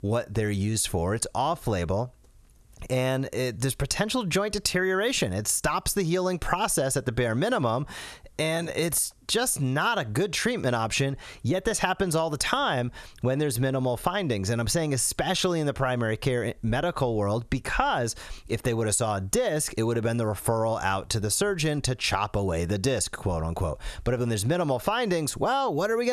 what they're used for. It's off label. And it, there's potential joint deterioration. It stops the healing process at the bare minimum and it's just not a good treatment option yet this happens all the time when there's minimal findings and i'm saying especially in the primary care medical world because if they would have saw a disc it would have been the referral out to the surgeon to chop away the disc quote unquote but if there's minimal findings well what are we